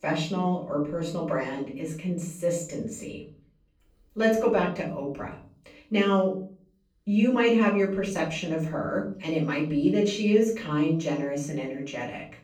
or personal brand is consistency. Let's go back to Oprah. Now, you might have your perception of her, and it might be that she is kind, generous, and energetic.